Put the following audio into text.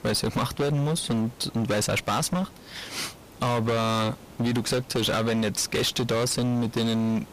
weil es ja gemacht werden muss und, und weil es auch Spaß macht. Aber wie du gesagt hast, auch wenn jetzt Gäste da sind, mit denen